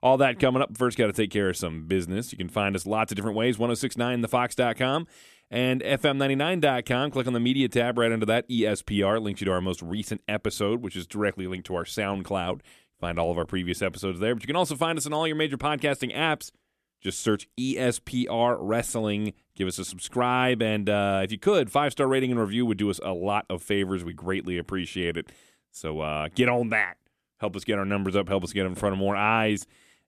All that coming up. First, got to take care of some business. You can find us lots of different ways, 1069thefox.com and fm99.com. Click on the Media tab right under that. ESPR links you to our most recent episode, which is directly linked to our SoundCloud. You'll find all of our previous episodes there. But you can also find us in all your major podcasting apps. Just search ESPR Wrestling. Give us a subscribe, and uh, if you could, five-star rating and review would do us a lot of favors. We greatly appreciate it. So uh, get on that. Help us get our numbers up. Help us get in front of more eyes,